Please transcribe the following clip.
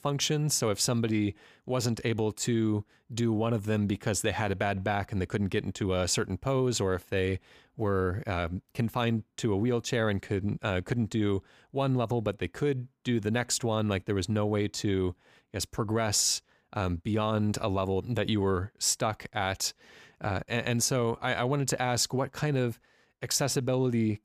so if somebody wasn't able to do one of them because they had a bad back and they couldn't get into a certain pose or if they were um, confined to a wheelchair and couldn't uh, couldn't do one level but they could do the next one, like there was no way to guess, progress um, beyond a level that you were stuck at uh, and, and so I, I wanted to ask what kind of Accessibility